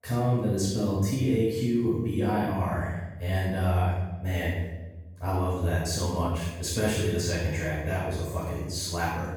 That is spelled T A Q B I R. And uh, man, I loved that so much, especially the second track. That was a fucking slapper.